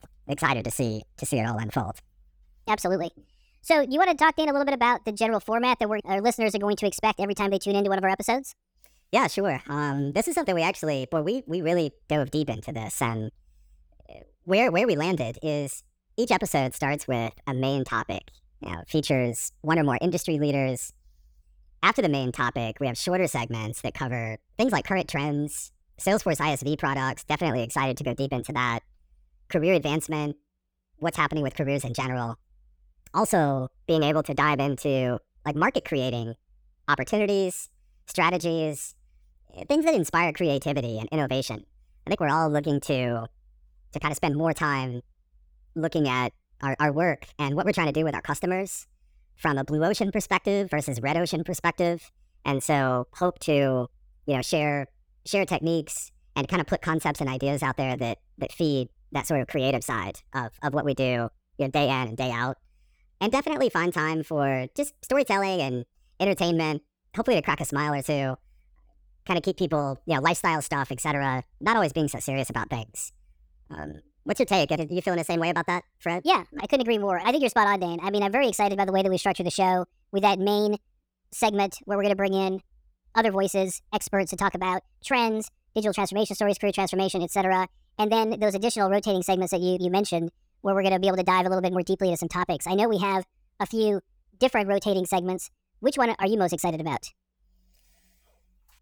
excited to see, to see it all unfold absolutely so do you want to talk Dan, a little bit about the general format that we're, our listeners are going to expect every time they tune into one of our episodes yeah sure um this is something we actually boy we we really dove deep into this and where where we landed is each episode starts with a main topic you know it features one or more industry leaders after the main topic, we have shorter segments that cover things like current trends, Salesforce ISV products. Definitely excited to go deep into that. Career advancement, what's happening with careers in general. Also being able to dive into like market creating opportunities, strategies things that inspire creativity and innovation i think we're all looking to to kind of spend more time looking at our our work and what we're trying to do with our customers from a blue ocean perspective versus red ocean perspective and so hope to you know share share techniques and kind of put concepts and ideas out there that that feed that sort of creative side of, of what we do you know day in and day out and definitely find time for just storytelling and entertainment hopefully to crack a smile or two kind of keep people you know lifestyle stuff etc not always being so serious about things um, what's your take do you feel in the same way about that Fred. Yeah, I couldn't agree more. I think you're spot on, Dane. I mean, I'm very excited about the way that we've structured the show, with that main segment where we're going to bring in other voices, experts to talk about trends, digital transformation stories, career transformation, etc., and then those additional rotating segments that you you mentioned, where we're going to be able to dive a little bit more deeply into some topics. I know we have a few. Different rotating segments. Which one are you most excited about?